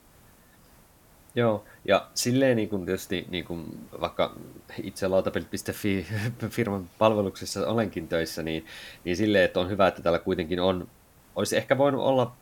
Joo, ja silleen niin tietysti niin vaikka itse lautapelit.fi-firman palveluksessa olenkin töissä, niin, niin silleen, että on hyvä, että täällä kuitenkin on, olisi ehkä voinut olla